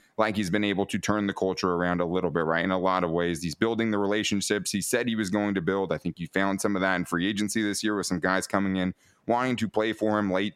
like he's been able to turn the culture around a little bit, right? In a lot of ways, he's building the relationships he said he was going to build. I think he found some of that in free agency this year with some guys coming in wanting to play for him late